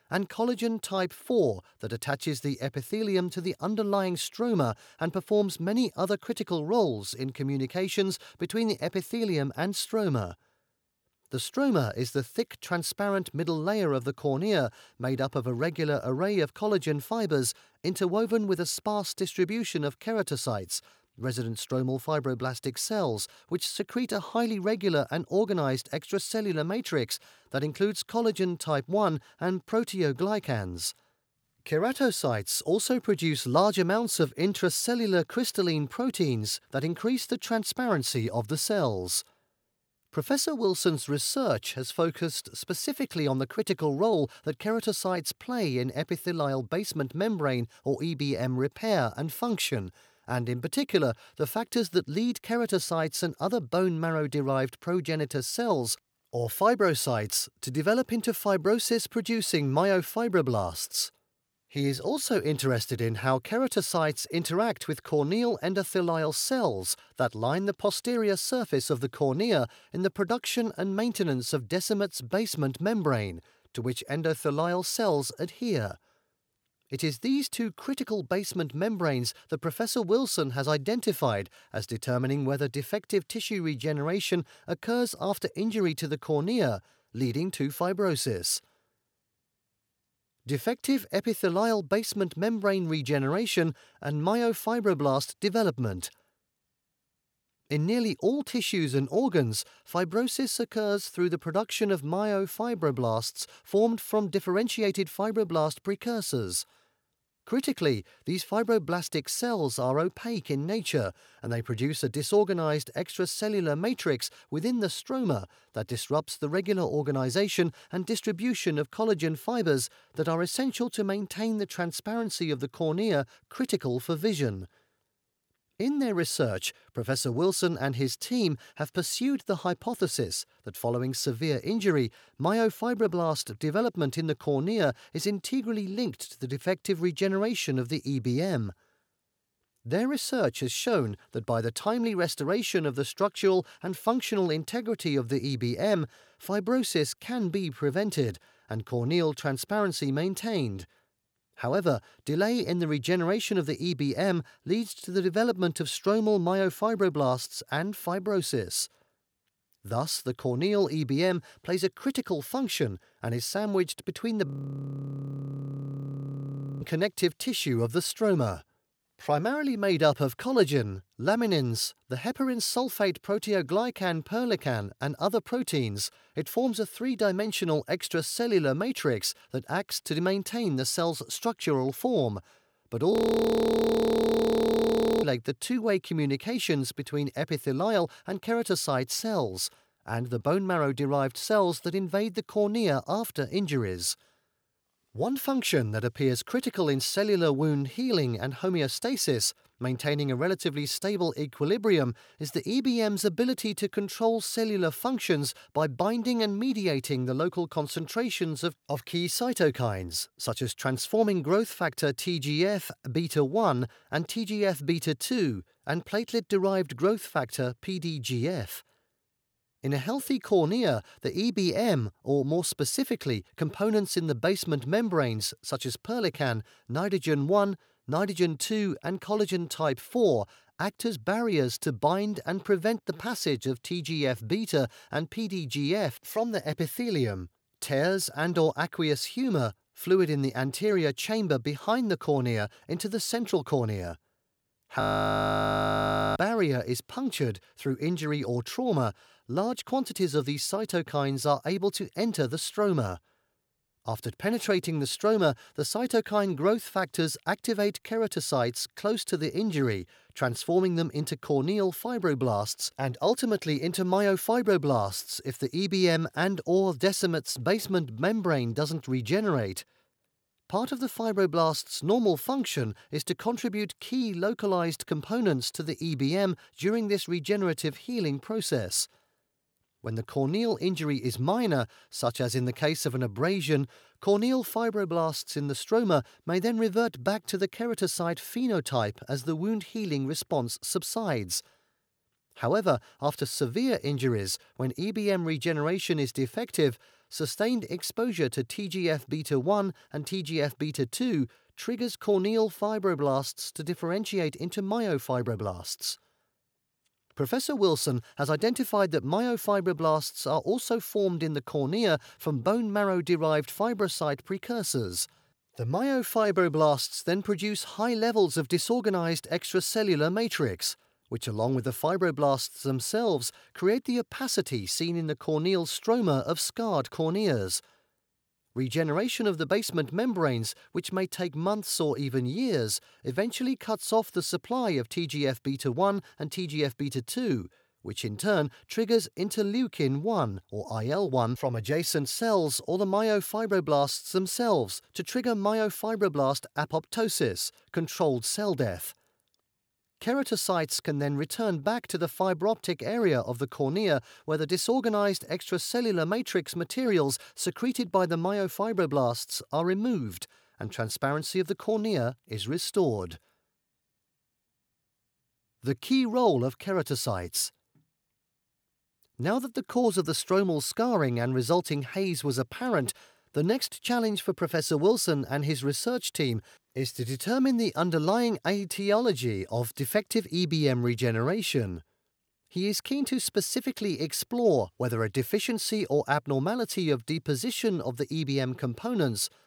and collagen type 4 that attaches the epithelium to the underlying stroma and performs many other critical roles in communications between the epithelium and stroma. The stroma is the thick, transparent middle layer of the cornea made up of a regular array of collagen fibers interwoven with a sparse distribution of keratocytes. Resident stromal fibroblastic cells, which secrete a highly regular and organized extracellular matrix that includes collagen type 1 and proteoglycans. Keratocytes also produce large amounts of intracellular crystalline proteins that increase the transparency of the cells. Professor Wilson's research has focused specifically on the critical role that keratocytes play in epithelial basement membrane or EBM repair and function. And in particular, the factors that lead keratocytes and other bone marrow derived progenitor cells, or fibrocytes, to develop into fibrosis producing myofibroblasts. He is also interested in how keratocytes interact with corneal endothelial cells that line the posterior surface of the cornea in the production and maintenance of decimates' basement membrane, to which endothelial cells adhere. It is these two critical basement membranes that Professor Wilson has identified as determining whether defective tissue regeneration occurs after injury to the cornea, leading to fibrosis. Defective epithelial basement membrane regeneration and myofibroblast development. In nearly all tissues and organs, fibrosis occurs through the production of myofibroblasts formed from differentiated fibroblast precursors. Critically, these fibroblastic cells are opaque in nature and they produce a disorganized extracellular matrix within the stroma that disrupts the regular organization and distribution of collagen fibers that are essential to maintain the transparency of the cornea critical for vision. In their research, Professor Wilson and his team have pursued the hypothesis that following severe injury, myofibroblast development in the cornea is integrally linked to the defective regeneration of the EBM. Their research has shown that by the timely restoration of the structural and functional integrity of the EBM, fibrosis can be prevented and corneal transparency maintained. However, delay in the regeneration of the EBM leads to the development of stromal myofibroblasts and fibrosis. Thus, the corneal EBM plays a critical function and is sandwiched between the underlying connective tissue of the stroma. Primarily made up of collagen, laminins, the heparin sulfate proteoglycan perlican, and other proteins, it forms a three-dimensional extracellular matrix that acts to maintain the cell's structural form, but also, regulate the two-way communications between epithelial and keratocyte cells and the bone marrow-derived cells that invade the cornea after injuries. One function that appears critical in cellular wound healing and homeostasis, maintaining a relatively stable equilibrium, is the EBM's ability to control cellular functions by binding and mediating the local concentrations of of key cytokines, such as transforming growth factor TGF beta 1 and TGF beta 2, and platelet derived growth factor PDGF in a healthy cornea the ebm or more specifically components in the basement membranes such as perlican nitrogen-1 nitrogen-2 and collagen type 4 act as barriers to bind and prevent the passage of tgf-beta and pdgf from the epithelium tears and or aqueous humor fluid in the anterior chamber behind the cornea into the central cornea however barrier is punctured through injury or trauma large quantities of these cytokines are able to enter the stroma after penetrating the stroma the cytokine growth factors activate keratocytes close to the injury transforming them into corneal fibroblasts and ultimately into myofibroblasts if the ebm and or decimates basement membrane doesn't regenerate Part of the fibroblast's normal function is to contribute key localized components to the EBM during this regenerative healing process. When the corneal injury is minor, such as in the case of an abrasion, corneal fibroblasts in the stroma may then revert back to the keratocyte phenotype as the wound healing response subsides. However, after severe injuries, when EBM regeneration is defective, Sustained exposure to TGF beta 1 and TGF beta 2 triggers corneal fibroblasts to differentiate into myofibroblasts. Professor Wilson has identified that myofibroblasts are also formed in the cornea from bone marrow derived fibrocyte precursors. The myofibroblasts then produce high levels of disorganized extracellular matrix. Which, along with the fibroblasts themselves, create the opacity seen in the corneal stroma of scarred corneas. Regeneration of the basement membranes, which may take months or even years, eventually cuts off the supply of TGF-beta-1 and TGF-beta-2, which in turn triggers interleukin-1 or IL-1 from adjacent cells or the myofibroblasts themselves to trigger myofibroblast apoptosis, controlled cell death. Keratocytes can then return back to the fibroptic area of the cornea where the disorganized extracellular matrix materials secreted by the myofibroblasts are removed and transparency of the cornea is restored. The key role of keratocytes. Now that the cause of the stromal scarring and resulting haze was apparent, the next challenge for Professor Wilson and his research team is to determine the underlying etiology of defective EBM regeneration. He is keen to specifically explore whether a deficiency or abnormality of deposition of the EBM components,